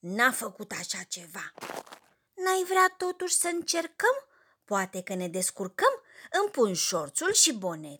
n-a făcut așa ceva. N-ai vrea totuși să încercăm? Poate că ne descurcăm? Îmi pun șorțul și